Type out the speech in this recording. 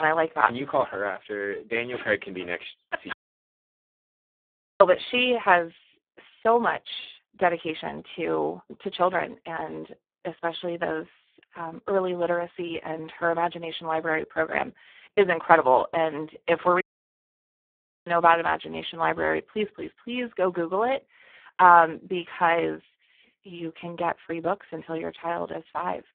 I like that. Can you call her after Daniel Craig can be next season? but she has so much dedication to to children and. Especially those um, early literacy and her Imagination Library program is incredible. And if we're reaching doesn't know about Imagination Library, please, please, please go Google it um, because you can get free books until your child is five.